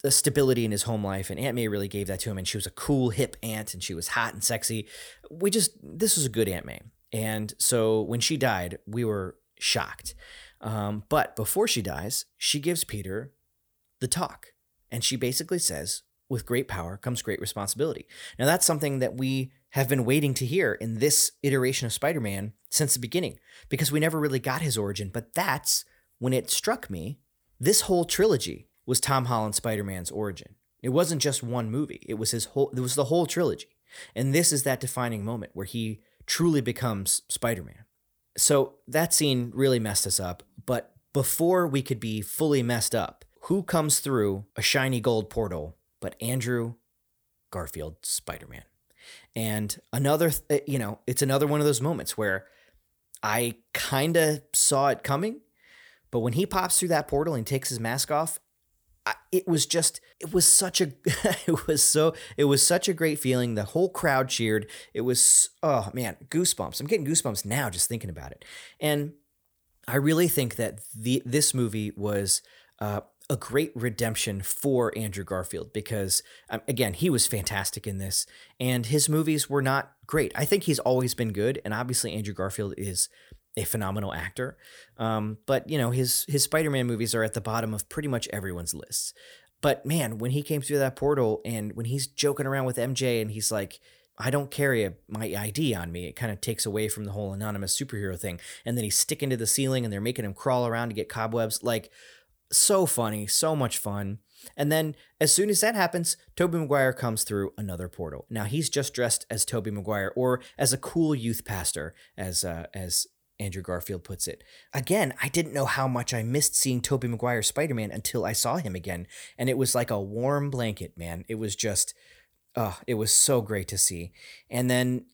a stability in his home life, and Aunt May really gave that to him. And she was a cool, hip aunt, and she was hot and sexy. We just this was a good Aunt May, and so when she died, we were shocked. Um, but before she dies, she gives Peter the talk, and she basically says, "With great power comes great responsibility." Now that's something that we have been waiting to hear in this iteration of Spider-Man since the beginning because we never really got his origin but that's when it struck me this whole trilogy was Tom Hollands Spider-Man's origin. It wasn't just one movie it was his whole it was the whole trilogy and this is that defining moment where he truly becomes Spider-Man. So that scene really messed us up, but before we could be fully messed up, who comes through a shiny gold portal but Andrew Garfield Spider-Man? And another, you know, it's another one of those moments where I kind of saw it coming, but when he pops through that portal and takes his mask off, I, it was just, it was such a, it was so, it was such a great feeling. The whole crowd cheered. It was, oh man, goosebumps. I'm getting goosebumps now just thinking about it. And I really think that the, this movie was, uh, a great redemption for Andrew Garfield because, um, again, he was fantastic in this, and his movies were not great. I think he's always been good, and obviously Andrew Garfield is a phenomenal actor. Um, but you know his his Spider Man movies are at the bottom of pretty much everyone's lists. But man, when he came through that portal, and when he's joking around with MJ, and he's like, "I don't carry a, my ID on me," it kind of takes away from the whole anonymous superhero thing. And then he's sticking to the ceiling, and they're making him crawl around to get cobwebs, like so funny so much fun and then as soon as that happens toby maguire comes through another portal now he's just dressed as toby maguire or as a cool youth pastor as uh as andrew garfield puts it again i didn't know how much i missed seeing toby maguire spider-man until i saw him again and it was like a warm blanket man it was just uh it was so great to see and then